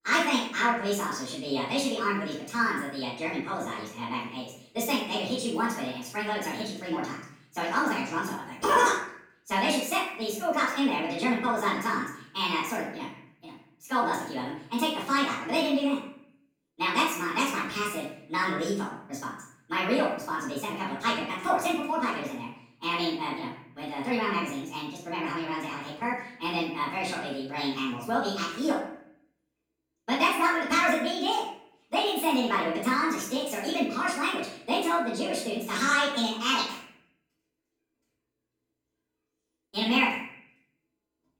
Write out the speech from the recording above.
i think our police officers should be uh, they should be armed with these batons that the uh, german polizei used to have back in the 80s this thing they would hit you once with it and it was spring loaded so it would hit you three more times so it's almost like a drum solo be like, pum, pum, pum, pum. so they should set the school cops in there with the german polizei batons and uh, sort of you know you know skull bust a few of them and take the fight out of them but they didn't do that now that's my that's my passive Non-lethal response. My real response would be send a couple of pipe, hitters, four send four pipe hitters in there, and I mean, uh, you know, with uh, thirty-round magazines, and just remember how many rounds they allocate per. And then uh, very shortly, the braying animals will be at heel. But that's not what the powers that be did. They didn't send anybody with batons or sticks or even harsh language. They told the Jewish students to hide in an attic. In America,